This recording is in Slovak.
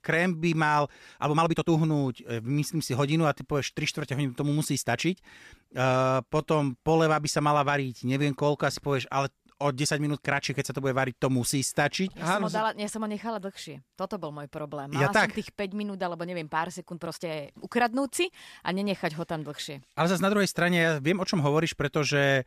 krém by mal, alebo malo by to tuhnúť, myslím si, hodinu a ty povieš, 3 štvrť hodinu tomu musí stačiť. Potom poleva by sa mala variť, neviem koľko a si povieš, ale o 10 minút kratšie, keď sa to bude variť, to musí stačiť. Ja som ho, dala, ja som ho nechala dlhšie, toto bol môj problém. Ja mala tak. som tých 5 minút, alebo neviem, pár sekúnd proste ukradnúť si a nenechať ho tam dlhšie. Ale zase na druhej strane, ja viem, o čom hovoríš, pretože